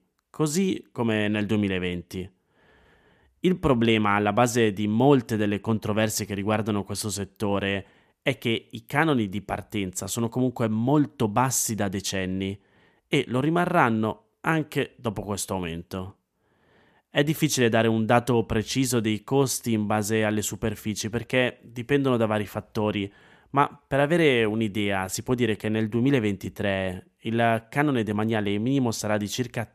così come nel 2020. Il problema alla base di molte delle controversie che riguardano questo settore è che i canoni di partenza sono comunque molto bassi da decenni e lo rimarranno anche dopo questo aumento. È difficile dare un dato preciso dei costi in base alle superfici perché dipendono da vari fattori, ma per avere un'idea si può dire che nel 2023 il canone demaniale minimo sarà di circa